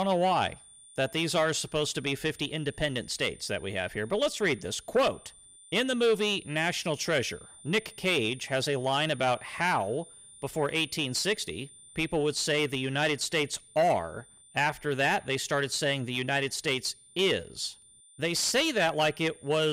know why that these are supposed to be 50 independent states that we have here but let's read this quote in the movie national treasure nick cage has a line about how before 1860 people would say the united states are after that they started saying the united states is they say that like it